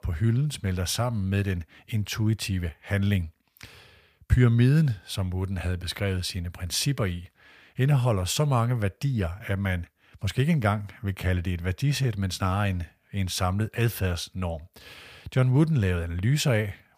på hylden smelter sammen med den intuitive handling. Pyramiden, som Wooden havde beskrevet sine principper i, indeholder så mange værdier, at man måske ikke engang vil kalde det et værdisæt, men snarere en, en samlet adfærdsnorm. John Wooden lavede analyser af,